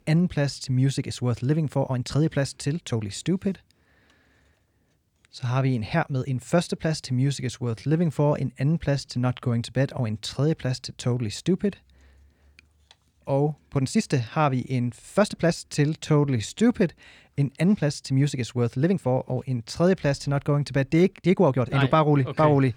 anden plads til Music Is Worth Living For, og en tredje plads til Totally Stupid. Så har vi en her med en første plads til Music Is Worth Living For, en anden plads til Not Going To Bed, og en tredje plads til Totally Stupid. Og på den sidste har vi en første plads til Totally Stupid, en anden plads til Music Is Worth Living For, og en tredje plads til Not Going To Bed. Det er ikke uafgjort, er bare roligt. Okay. Bar rolig,